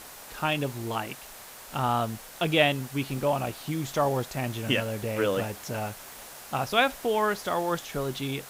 kind of like. Um, again, we can go on a huge Star Wars tangent another yeah, day. Really. But uh, uh, so I have four Star Wars trilogy